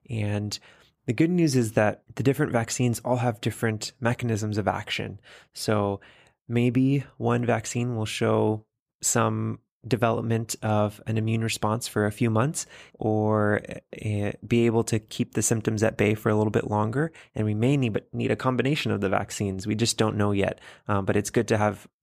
And the good news is that the different vaccines all have different mechanisms of action. So maybe one vaccine will show some. Development of an immune response for a few months or be able to keep the symptoms at bay for a little bit longer. And we may need a combination of the vaccines. We just don't know yet. Um, but it's good to have